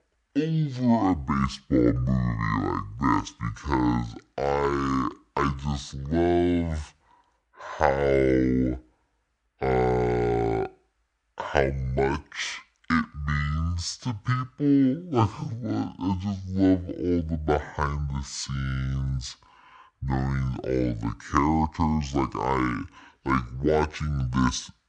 over a baseball movie like this because I I just love how uh how much it means to people like I, love, I just love all the behind the scenes knowing all of the characters like i like watching this